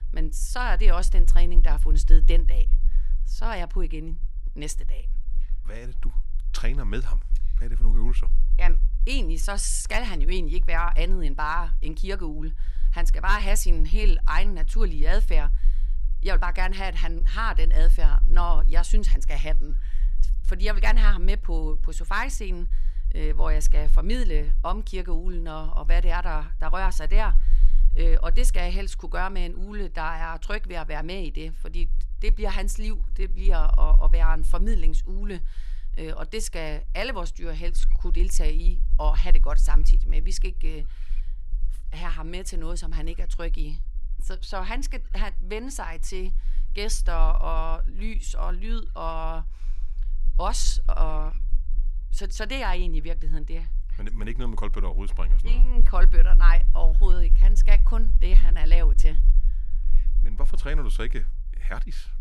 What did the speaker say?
Men så er det også den træning, der har fundet sted den dag. Så er jeg på igen næste dag. Hvad er det, du træner med ham? Hvad er det for nogle øvelser? Jamen, egentlig så skal han jo egentlig ikke være andet end bare en kirkeugle. Han skal bare have sin helt egen naturlige adfærd. Jeg vil bare gerne have, at han har den adfærd, når jeg synes, han skal have den. Fordi jeg vil gerne have ham med på, på sofaiscenen, hvor jeg skal formidle om kirkeuglen og, og hvad det er, der der rører sig der. Og det skal jeg helst kunne gøre med en ule, der er tryg ved at være med i det, fordi... Det bliver hans liv. Det bliver at være en formidlingsugle. Og det skal alle vores dyr helst kunne deltage i, og have det godt samtidig med. Vi skal ikke have ham med til noget, som han ikke er tryg i. Så, så han skal han vende sig til gæster, og lys, og lyd, og os. Og... Så, så det er jeg egentlig i virkeligheden det. Men, men ikke noget med koldbøtter og hovedspring og sådan noget? Ingen koldbøtter, nej, overhovedet ikke. Han skal kun det, han er lavet til. Men hvorfor træner du så ikke? Hertis